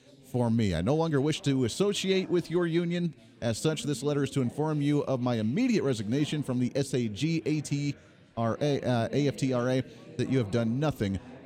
for me? I no longer wish to associate with your union. As such, this letter is to inform you of my immediate resignation from the SAG uh, AFTRA that you have done nothing